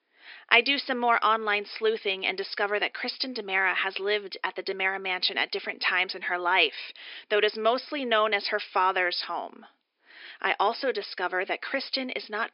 I do some more online sleuthing and discover that Kristen DeMera has lived at the DeMera mansion at different times in her life, though it is mostly known as her father's home. I also discover that Kristen is not